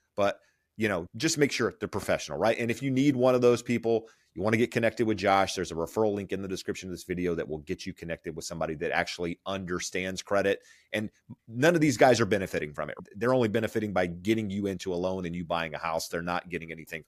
but you know just make sure they're professional right and if you need one of those people you want to get connected with Josh. There's a referral link in the description of this video that will get you connected with somebody that actually understands credit. And none of these guys are benefiting from it. They're only benefiting by getting you into a loan and you buying a house. They're not getting anything